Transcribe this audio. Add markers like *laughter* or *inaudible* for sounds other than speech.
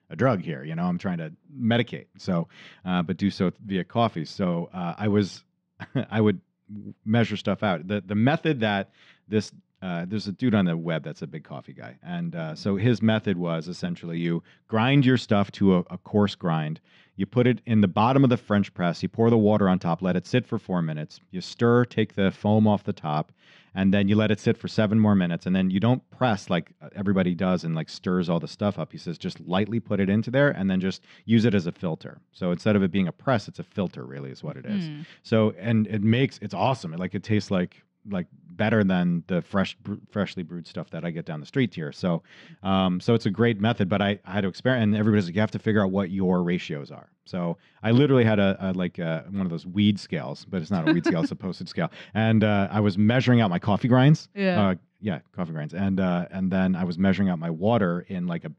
a drug here. You know, I'm trying to medicate, so uh, but do so via coffee. So uh, I was, *laughs* I would measure stuff out the the method that this. Uh, there's a dude on the web that's a big coffee guy and uh, so his method was essentially you grind your stuff to a, a coarse grind you put it in the bottom of the french press you pour the water on top let it sit for four minutes you stir take the foam off the top and then you let it sit for seven more minutes and then you don't press like everybody does and like stirs all the stuff up he says just lightly put it into there and then just use it as a filter so instead of it being a press it's a filter really is what it is mm. so and it makes it's awesome it, like it tastes like like better than the fresh, br- freshly brewed stuff that I get down the street here. So um, so it's a great method, but I, I had to experiment. and Everybody's like, you have to figure out what your ratios are. So I literally had a, a like a, one of those weed scales, but it's not a weed *laughs* scale, it's a posted scale. And uh, I was measuring out my coffee grinds. Yeah, uh, yeah coffee grinds. And, uh, and then I was measuring out my water in like a